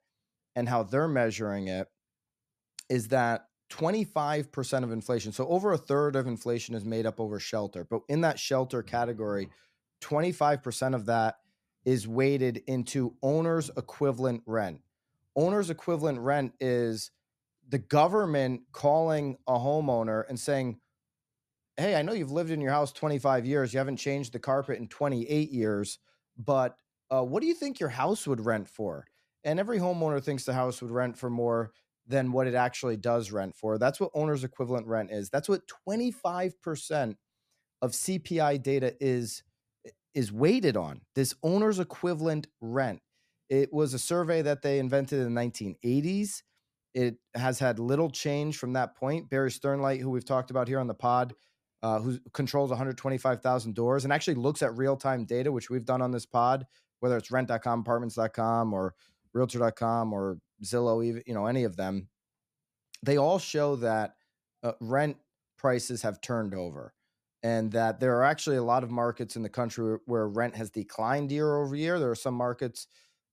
and how they're measuring it is that. 25% of inflation. So over a third of inflation is made up over shelter. But in that shelter category, 25% of that is weighted into owner's equivalent rent. Owner's equivalent rent is the government calling a homeowner and saying, Hey, I know you've lived in your house 25 years. You haven't changed the carpet in 28 years. But uh, what do you think your house would rent for? And every homeowner thinks the house would rent for more. Than what it actually does rent for. That's what owner's equivalent rent is. That's what 25% of CPI data is is weighted on this owner's equivalent rent. It was a survey that they invented in the 1980s. It has had little change from that point. Barry Sternlight, who we've talked about here on the pod, uh, who controls 125,000 doors and actually looks at real time data, which we've done on this pod, whether it's rent.com, apartments.com, or realtor.com, or zillow even you know any of them they all show that uh, rent prices have turned over and that there are actually a lot of markets in the country where rent has declined year over year there are some markets